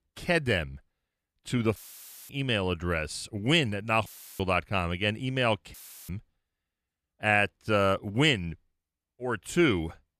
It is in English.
Kedem, to the email address win at NahumSiegel.com. Again, email Kedem at uh, win or two.